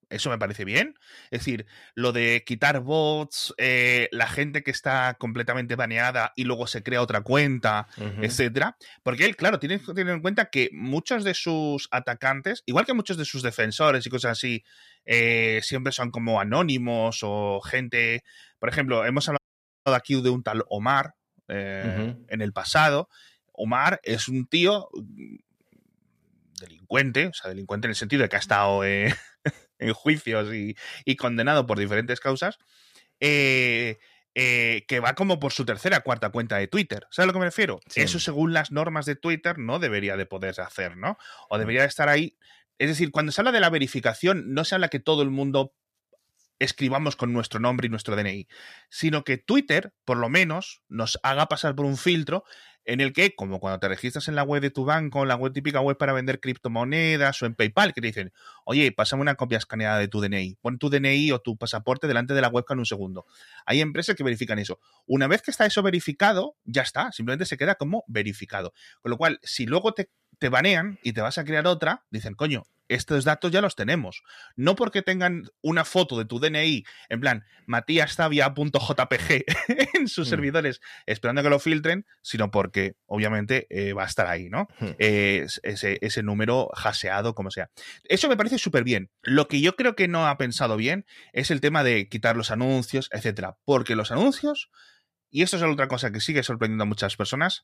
eso me parece bien. Es decir, lo de quitar bots, eh, la gente que está completamente baneada y luego se crea otra cuenta, uh-huh. etcétera. Porque, él, claro, tiene que tener en cuenta que muchos de sus atacantes, igual que muchos de sus defensores y cosas así, eh, siempre son como anónimos o gente. Por ejemplo, hemos hablado aquí de un tal Omar eh, uh-huh. en el pasado. Omar es un tío delincuente, o sea, delincuente en el sentido de que ha estado. Eh en juicios y, y condenado por diferentes causas eh, eh, que va como por su tercera cuarta cuenta de Twitter sabes a lo que me refiero sí, eso sí. según las normas de Twitter no debería de poder hacer no o debería de estar ahí es decir cuando se habla de la verificación no se habla que todo el mundo escribamos con nuestro nombre y nuestro DNI, sino que Twitter, por lo menos, nos haga pasar por un filtro en el que, como cuando te registras en la web de tu banco, en la web típica, web para vender criptomonedas o en PayPal que te dicen, "Oye, pásame una copia escaneada de tu DNI, pon tu DNI o tu pasaporte delante de la web con un segundo." Hay empresas que verifican eso. Una vez que está eso verificado, ya está, simplemente se queda como verificado, con lo cual si luego te te banean y te vas a crear otra. Dicen, coño, estos datos ya los tenemos. No porque tengan una foto de tu DNI, en plan, Matías en sus mm. servidores, esperando que lo filtren, sino porque, obviamente, eh, va a estar ahí, ¿no? Eh, ese, ese número haseado, como sea. Eso me parece súper bien. Lo que yo creo que no ha pensado bien es el tema de quitar los anuncios, etcétera. Porque los anuncios, y esto es otra cosa que sigue sorprendiendo a muchas personas,